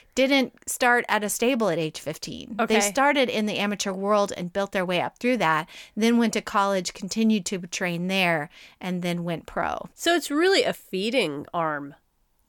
didn't start at a stable at age 15. Okay. They started in the amateur world and built their way up through that, then went to college, continued to train there, and then went pro. So, it's really a feeding arm.